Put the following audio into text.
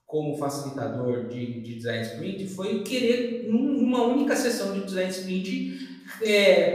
como facilitador de, de design sprint foi querer num, numa única sessão de design sprint é,